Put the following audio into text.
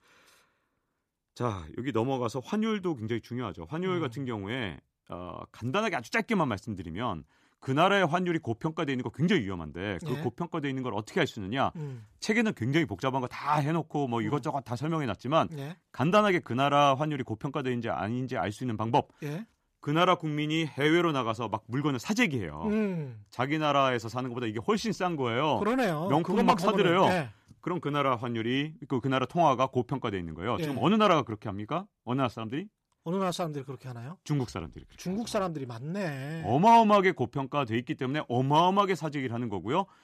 자 여기 넘어가서 환율도 굉장히 중요하죠. 환율 음. 같은 경우에 어, 간단하게 아주 짧게만 말씀드리면. 그 나라의 환율이 고평가되어 있는 거 굉장히 위험한데, 그 예. 고평가되어 있는 걸 어떻게 알 수느냐. 있 음. 책에는 굉장히 복잡한 거다 해놓고, 뭐 어. 이것저것 다 설명해놨지만, 예. 간단하게 그 나라 환율이 고평가되어 있는지 아닌지 알수 있는 방법. 예. 그 나라 국민이 해외로 나가서 막 물건을 사재기 해요. 음. 자기 나라에서 사는 것보다 이게 훨씬 싼 거예요. 그러네요. 명품은 막사들여요 네. 그럼 그 나라 환율이, 그, 그 나라 통화가 고평가되어 있는 거예요. 예. 지금 어느 나라가 그렇게 합니까? 어느 나라 사람들이? 어느나라 사람들이 그렇게 하나요? 중국 사람들이 그렇게 중국 합니다. 사람들이 많네. 어마어마하게 고평가돼 있기 때문에 어마어마하게 사직을 하는 거고요.